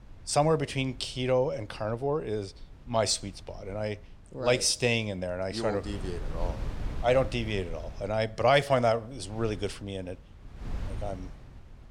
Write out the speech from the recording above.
somewhere between keto and carnivore is my sweet spot and I right. like staying in there and I you sort of deviate at all. I don't deviate at all. And I, but I find that is really good for me And it. Like I'm,